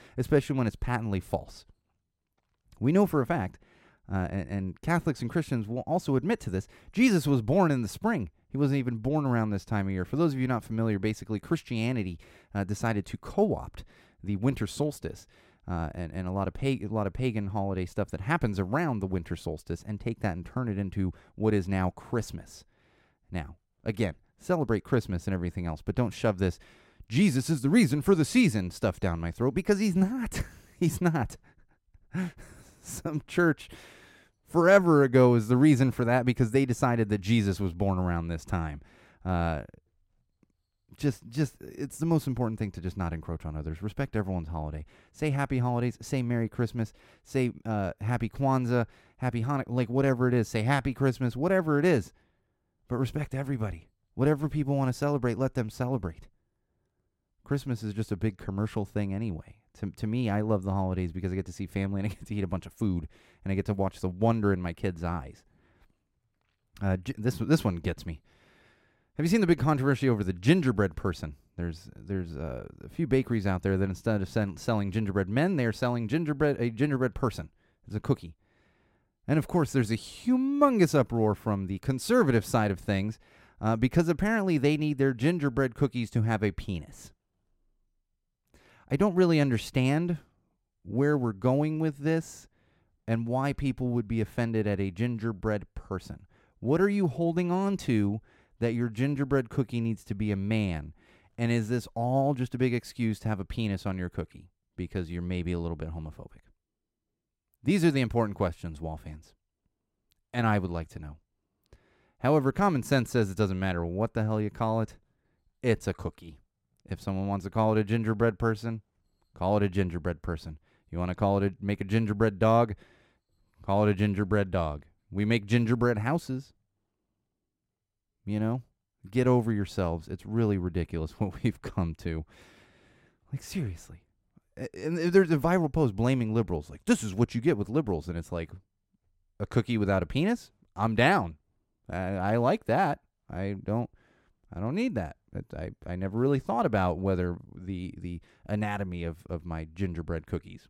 especially when it's patently false. We know for a fact, uh, and Catholics and Christians will also admit to this, Jesus was born in the spring. He wasn't even born around this time of year. For those of you not familiar, basically Christianity uh, decided to co opt the winter solstice. Uh, and, and a lot of pa- a lot of pagan holiday stuff that happens around the winter solstice, and take that and turn it into what is now Christmas. Now, again, celebrate Christmas and everything else, but don't shove this Jesus is the reason for the season stuff down my throat because he's not. he's not. Some church forever ago is the reason for that because they decided that Jesus was born around this time. Uh, just, just, it's the most important thing to just not encroach on others. Respect everyone's holiday. Say happy holidays, say Merry Christmas, say, uh, happy Kwanzaa, happy Hanukkah, like, whatever it is, say happy Christmas, whatever it is, but respect everybody. Whatever people want to celebrate, let them celebrate. Christmas is just a big commercial thing anyway. To, to me, I love the holidays because I get to see family and I get to eat a bunch of food and I get to watch the wonder in my kids' eyes. Uh, this, this one gets me. Have you seen the big controversy over the gingerbread person? There's there's uh, a few bakeries out there that instead of sell, selling gingerbread men, they are selling gingerbread a gingerbread person as a cookie, and of course there's a humongous uproar from the conservative side of things uh, because apparently they need their gingerbread cookies to have a penis. I don't really understand where we're going with this, and why people would be offended at a gingerbread person. What are you holding on to? that your gingerbread cookie needs to be a man and is this all just a big excuse to have a penis on your cookie because you're maybe a little bit homophobic these are the important questions wall fans and i would like to know however common sense says it doesn't matter what the hell you call it it's a cookie if someone wants to call it a gingerbread person call it a gingerbread person you want to call it a, make a gingerbread dog call it a gingerbread dog we make gingerbread houses you know get over yourselves it's really ridiculous what we've come to like seriously and there's a viral post blaming liberals like this is what you get with liberals and it's like a cookie without a penis I'm down I, I like that I don't I don't need that I, I never really thought about whether the the anatomy of, of my gingerbread cookies